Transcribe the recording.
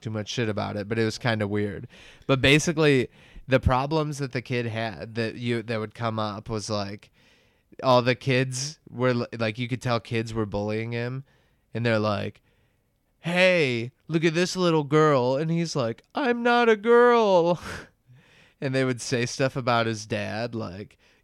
too much shit about it, but it was kind of weird. But basically the problems that the kid had that you that would come up was like all the kids were like you could tell kids were bullying him and they're like, "Hey, look at this little girl." And he's like, "I'm not a girl." and they would say stuff about his dad like